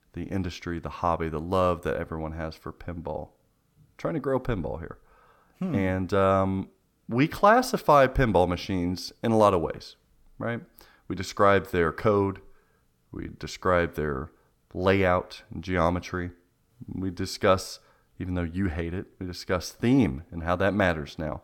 the industry, the hobby, the love that everyone has for pinball. I'm trying to grow pinball here. Hmm. And um, we classify pinball machines in a lot of ways, right? We describe their code, we describe their layout and geometry. We discuss, even though you hate it, we discuss theme and how that matters now